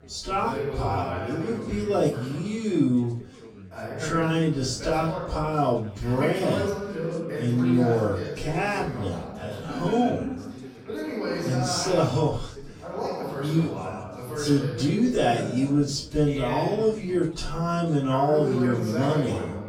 stockpiled. It would be like you trying to stockpile bread in your cabinet at home. And so, you to do that, you would spend all of your time and all of your money